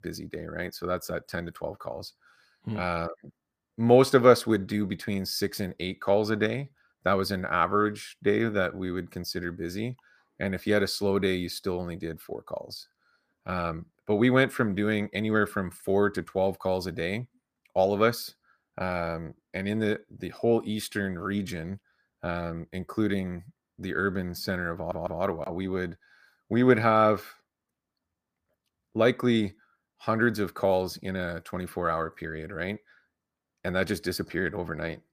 busy day, right? So that's that 10 to 12 calls. Mm. Uh, most of us would do between six and eight calls a day. That was an average day that we would consider busy. And if you had a slow day, you still only did four calls. Um, but we went from doing anywhere from four to 12 calls a day. All of us um, and in the, the whole eastern region, um, including the urban center of Ottawa, we would we would have likely hundreds of calls in a 24 hour period. Right. And that just disappeared overnight.